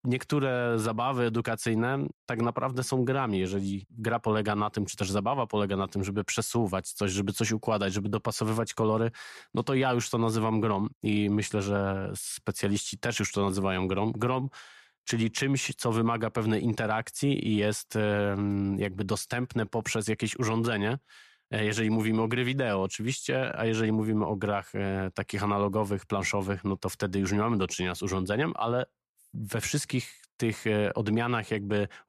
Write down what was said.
niektóre zabawy edukacyjne tak naprawdę są grami. Jeżeli gra polega na tym, czy też zabawa polega na tym, żeby przesuwać coś, żeby coś układać, żeby dopasowywać kolory, no to ja już to nazywam grom i myślę, że specjaliści też już to nazywają grą. Grom, czyli czymś, co wymaga pewnej interakcji i jest jakby dostępne poprzez jakieś urządzenie. Jeżeli mówimy o gry wideo, oczywiście, a jeżeli mówimy o grach e, takich analogowych, planszowych, no to wtedy już nie mamy do czynienia z urządzeniem, ale we wszystkich tych odmianach jakby